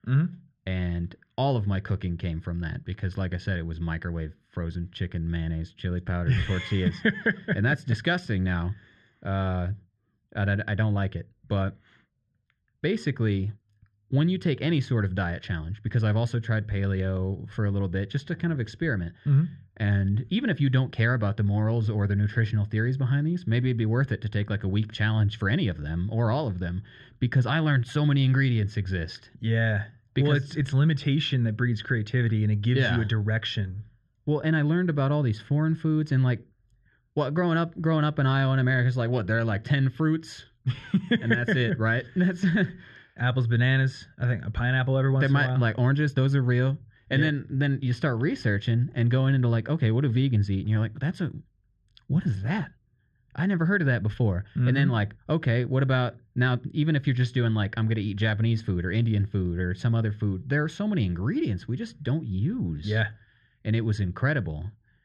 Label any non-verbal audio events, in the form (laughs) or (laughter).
Mm-hmm. And all of my cooking came from that because, like I said, it was microwave frozen chicken, mayonnaise, chili powder, and tortillas. (laughs) and that's disgusting now. Uh, I, I don't like it. But. Basically, when you take any sort of diet challenge, because I've also tried paleo for a little bit, just to kind of experiment. Mm-hmm. And even if you don't care about the morals or the nutritional theories behind these, maybe it'd be worth it to take like a week challenge for any of them or all of them, because I learned so many ingredients exist. Yeah. Because well, it's, it's limitation that breeds creativity and it gives yeah. you a direction. Well, and I learned about all these foreign foods and like, what well, growing up, growing up in Iowa in America is like, what? There are like 10 fruits. (laughs) and that's it, right? That's (laughs) apples, bananas. I think a pineapple every once they might, in a while. like oranges. Those are real. And yep. then, then you start researching and going into like, okay, what do vegans eat? And you're like, that's a, what is that? I never heard of that before. Mm-hmm. And then, like, okay, what about now? Even if you're just doing like, I'm gonna eat Japanese food or Indian food or some other food, there are so many ingredients we just don't use. Yeah. And it was incredible,